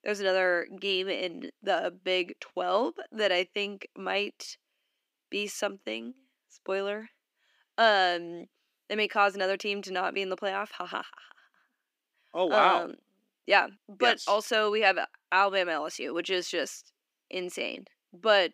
there's another game in the Big Twelve that I think might be something. Spoiler, um, that may cause another team to not be in the playoff. Ha ha Oh wow! Um, yeah, but yes. also we have Alabama LSU, which is just insane. But